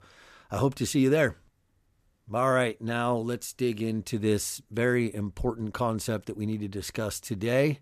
I hope to see you there. All right, now let's dig into this very important concept that we need to discuss today,